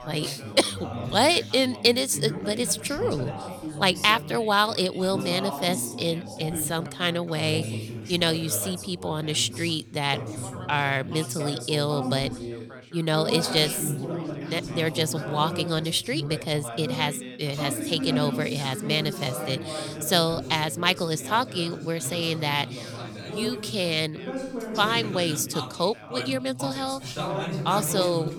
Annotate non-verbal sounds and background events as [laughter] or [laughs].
Like, [laughs] what? And and it's, but it's true like after a while it will manifest in in some kind of way you know you see people on the street that are mentally ill but you know it's just they're just walking on the street because it has it has taken over it has manifested so as michael is talking we're saying that you can find ways to cope with your mental health also